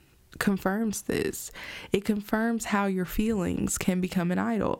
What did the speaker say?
uh, confirms this. It confirms how your feelings can become an idol.